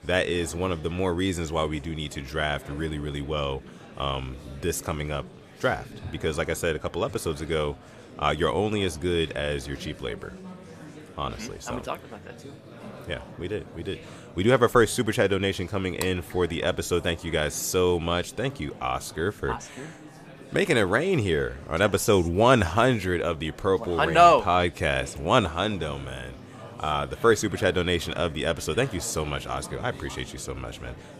that is one of the more reasons why we do need to draft really, really well um, this coming up draft. Because, like I said a couple episodes ago, uh, you're only as good as your cheap labor. Honestly, mm-hmm. so and we talked about that too. Mm. Yeah, we did. We did. We do have our first super chat donation coming in for the episode. Thank you guys so much. Thank you, Oscar, for. Oscar. Making it rain here on yes. episode 100 of the Purple Rain podcast. 100, man. Uh, the first Super Chat donation of the episode. Thank you so much, Oscar. Okay. I appreciate you so much, man.